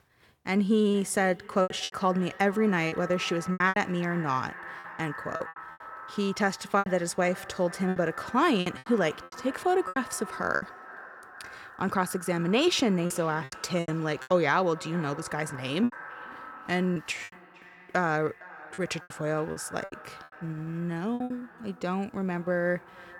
And he said, quote, she called me every night whether she was mad at me or not, end quote. He testified that his wife told him about a client who liked to take photographs of her. On cross-examination, Naso asked him, like, oh, yeah, well, do you know this guy's name? And uh, Richard Tafoya was like, no, I don't remember